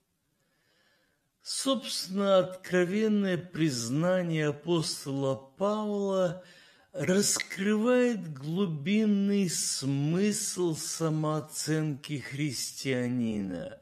– Собственно, откровенное признание апостола Павла раскрывает глубинный смысл самооценки христианина.